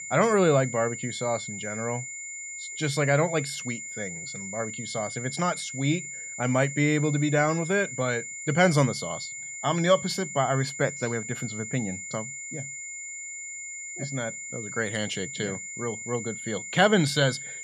I don't really like barbecue sauce in general. It's just like I don't like sweet things and barbecue sauce. If it's not sweet, I might be able to be down with it, but depends on the sauce. I'm the opposite, but I respect that we have a difference of opinion. So yeah. yeah. Isn't that that was a great handshake too. Yeah. Real real good feel. Kevin says,